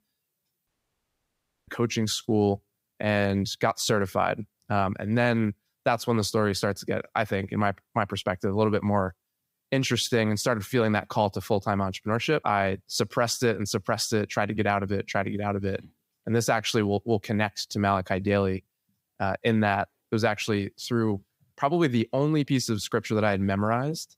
coaching school and got certified um, and then that's when the story starts to get i think in my, my perspective a little bit more interesting and started feeling that call to full-time entrepreneurship i suppressed it and suppressed it tried to get out of it tried to get out of it and this actually will, will connect to malachi daily uh, in that it was actually through probably the only piece of scripture that i had memorized